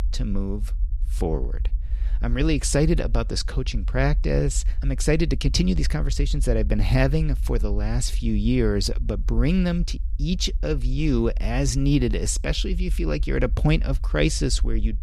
to move forward i'm really excited about this coaching practice i'm excited to continue these conversations that i've been having for the last few years but bring them to each of you as needed especially if you feel like you're at a point of crisis where you